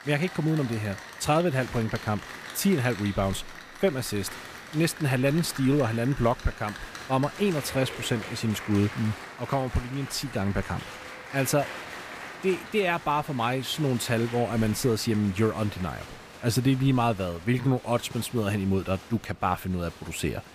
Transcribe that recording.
men jeg kan ikke komme ud om det her. 30,5 point per kamp, 10,5 rebounds, 5 assists, næsten halvanden steal og halvanden blok per kamp, rammer 61% af sine skud. Mm og kommer på linjen 10 gange per kamp. Altså, det, det er bare for mig sådan nogle tal, hvor man sidder og siger, at you're undeniable. Altså, det er lige meget hvad. hvilken nogle odds, man smider hen imod dig, du kan bare finde ud af at producere.